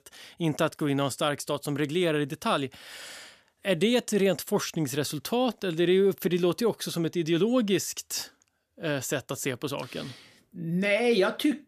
inte att gå in och en stark stat som reglerar i detalj. Är det ett rent forskningsresultat eller är det, för det låter ju också som ett ideologiskt sätt att se på saken? Nej, jag